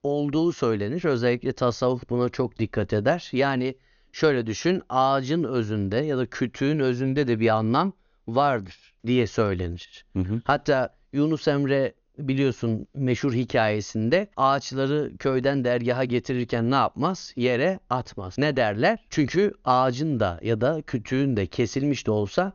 olduğu söylenir. Özellikle tasavvuf buna çok dikkat eder. Yani şöyle düşün, ağacın özünde ya da kütüğün özünde de bir anlam vardır diye söylenir. Hı hı. Hatta Yunus Emre Biliyorsun meşhur hikayesinde ağaçları köyden dergaha getirirken ne yapmaz? Yere atmaz. Ne derler? Çünkü ağacın da ya da kütüğün de kesilmiş de olsa